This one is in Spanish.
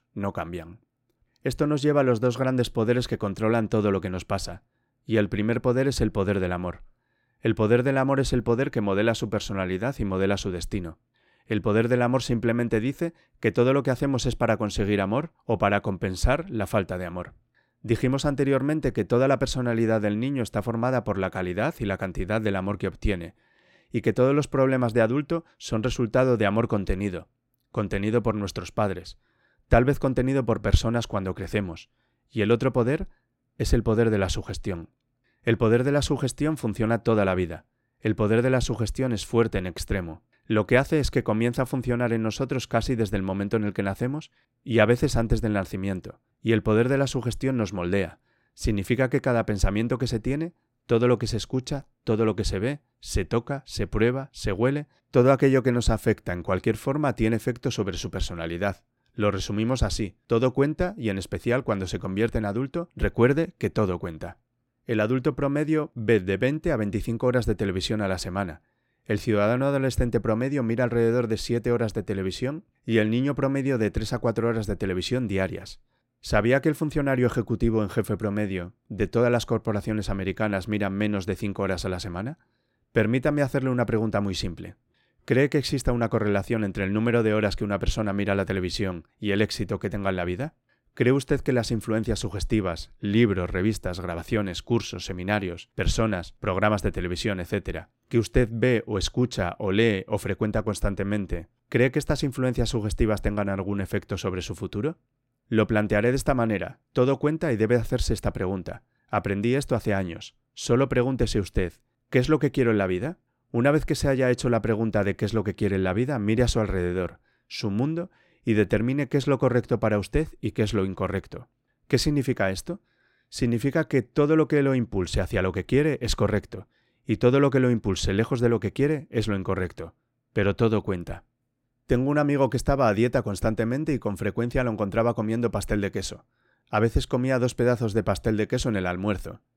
no cambian. Esto nos lleva a los dos grandes poderes que controlan todo lo que nos pasa y el primer poder es el poder del amor. El poder del amor es el poder que modela su personalidad y modela su destino. El poder del amor simplemente dice que todo lo que hacemos es para conseguir amor o para compensar la falta de amor. Dijimos anteriormente que toda la personalidad del niño está formada por la calidad y la cantidad del amor que obtiene, y que todos los problemas de adulto son resultado de amor contenido, contenido por nuestros padres, tal vez contenido por personas cuando crecemos, y el otro poder es el poder de la sugestión. El poder de la sugestión funciona toda la vida, el poder de la sugestión es fuerte en extremo. Lo que hace es que comienza a funcionar en nosotros casi desde el momento en el que nacemos y a veces antes del nacimiento, y el poder de la sugestión nos moldea. Significa que cada pensamiento que se tiene, todo lo que se escucha, todo lo que se ve, se toca, se prueba, se huele, todo aquello que nos afecta en cualquier forma tiene efecto sobre su personalidad. Lo resumimos así, todo cuenta y en especial cuando se convierte en adulto, recuerde que todo cuenta. El adulto promedio ve de 20 a 25 horas de televisión a la semana. El ciudadano adolescente promedio mira alrededor de 7 horas de televisión y el niño promedio de 3 a 4 horas de televisión diarias. ¿Sabía que el funcionario ejecutivo en jefe promedio de todas las corporaciones americanas mira menos de 5 horas a la semana? Permítame hacerle una pregunta muy simple. ¿Cree que exista una correlación entre el número de horas que una persona mira la televisión y el éxito que tenga en la vida? Cree usted que las influencias sugestivas, libros, revistas, grabaciones, cursos, seminarios, personas, programas de televisión, etcétera, que usted ve o escucha o lee o frecuenta constantemente, cree que estas influencias sugestivas tengan algún efecto sobre su futuro? Lo plantearé de esta manera: todo cuenta y debe hacerse esta pregunta. Aprendí esto hace años. Solo pregúntese usted: ¿qué es lo que quiero en la vida? Una vez que se haya hecho la pregunta de qué es lo que quiere en la vida, mire a su alrededor, su mundo y determine qué es lo correcto para usted y qué es lo incorrecto. ¿Qué significa esto? Significa que todo lo que lo impulse hacia lo que quiere es correcto, y todo lo que lo impulse lejos de lo que quiere es lo incorrecto. Pero todo cuenta. Tengo un amigo que estaba a dieta constantemente y con frecuencia lo encontraba comiendo pastel de queso. A veces comía dos pedazos de pastel de queso en el almuerzo,